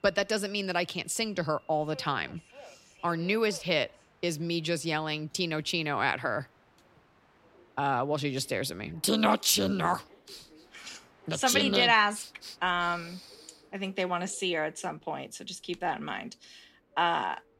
but that doesn't mean that i can't sing to her all the time our newest hit is me just yelling tino chino at her uh while she just stares at me tino chino somebody tino. did ask um i think they want to see her at some point so just keep that in mind uh